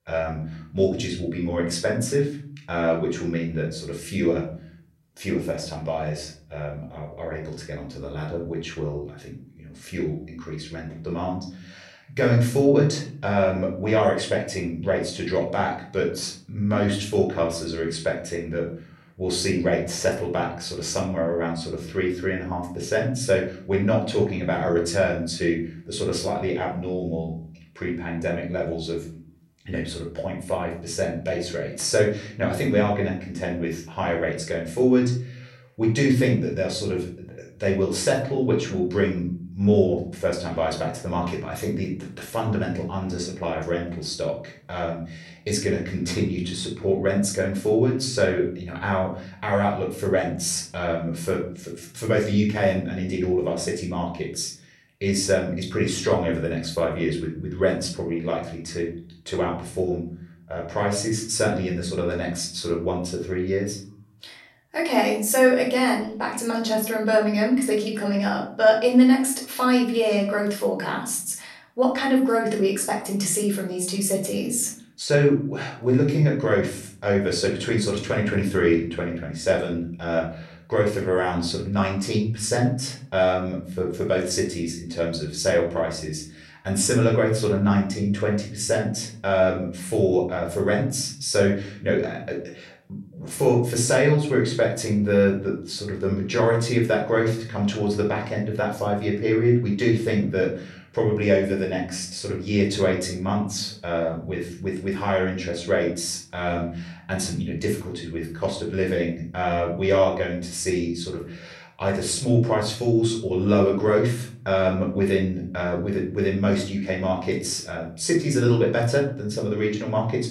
um, mortgages will be more expensive, uh, which will mean that sort of fewer. Fewer first-time buyers um, are, are able to get onto the ladder, which will, I think, you know, fuel increased rental demand going forward. Um, we are expecting rates to drop back, but most forecasters are expecting that we'll see rates settle back, sort of somewhere around sort of three, three and a half percent. So we're not talking about a return to the sort of slightly abnormal pre-pandemic levels of. You know, sort of 0.5% base rates. So, you know, I think we are going to contend with higher rates going forward. We do think that they'll sort of they will settle, which will bring more first time buyers back to the market. But I think the, the, the fundamental undersupply of rental stock um, is going to continue to support rents going forward. So, you know, our our outlook for rents um, for, for for both the UK and, and indeed all of our city markets is um, is pretty strong over the next five years, with with rents probably likely to to outperform uh, prices, certainly in the sort of the next sort of one to three years. Okay, so again, back to Manchester and Birmingham because they keep coming up. But in the next five-year growth forecasts, what kind of growth are we expecting to see from these two cities? So we're looking at growth over so between sort of twenty twenty three and twenty twenty seven. Growth of around sort of 19% um, for, for both cities in terms of sale prices and similar growth, sort of 19-20% um, for uh, for rents. So, you know, for for sales, we're expecting the the sort of the majority of that growth to come towards the back end of that five-year period. We do think that probably over the next sort of year to 18 months, uh, with with with higher interest rates um, and some you know difficulties with cost of living, uh, we are going to see. See sort of either small price falls or lower growth um, within, uh, within within most UK markets. Uh, cities a little bit better than some of the regional markets,